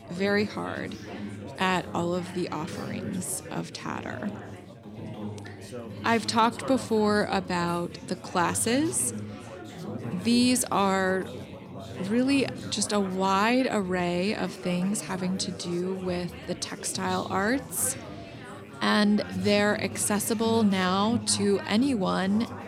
very hard. At all of the offerings of tatter. I've talked before about the classes. These are really just a wide array of things having to do with the textile arts, and they're accessible now to anyone,